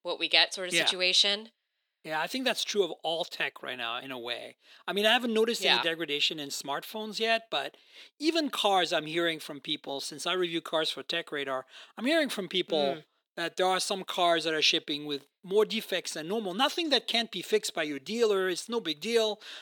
what we get sort of yeah. situation. Yeah, I think that's true of all tech right now in a way. I mean I haven't noticed yeah. any degradation in smartphones yet, but even cars I'm hearing from people since I review cars for tech radar, I'm hearing from people mm there are some cars that are shipping with more defects than normal nothing that can't be fixed by your dealer it's no big deal